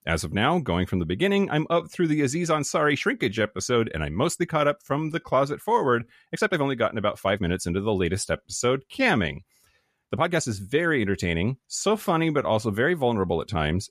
As of now, going from the beginning, I'm up through the Aziz Ansari shrinkage episode and I mostly caught up from the closet forward, except I've only gotten about five minutes into the latest episode, camming. The podcast is very entertaining, so funny, but also very vulnerable at times,